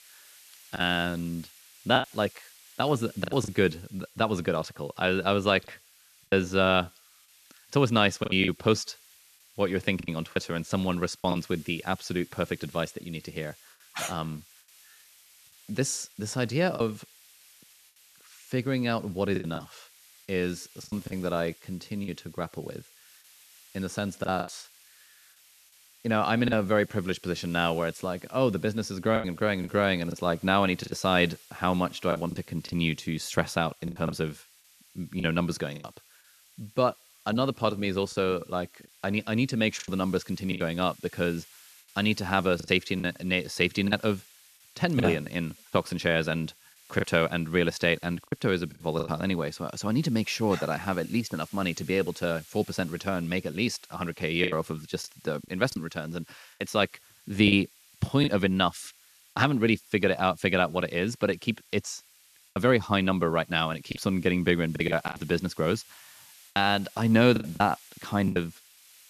And that like, that was that was a good that was a good article i i was like there's uh it's always nice when you post what you're thinking on twitter and someone responds with the absolute perfect advice that you need to hear um this this idea of figuring out what is enough is something that i continue to grapple with in the sense that you know i'm in a very privileged position now where it's like oh the business is growing and growing and growing and it's like now i need to decide how much do i want to continue to stress out in terms of you know numbers going up but another part of me is also like i need i need to make sure the numbers continue going up because i need to have a safety net a safety net of 10 million yeah. in stocks and shares and crypto and real estate and crypto is a bit volatile anyway so so i need to make sure that i have at least enough money to be able to 4% return make at least 100k a year off of just the investment returns and it's like the point of enough i haven't really figured it out figured out what it is but it keep it's a very high number right now and it keeps on getting bigger and bigger as the business grows and i know that that kind of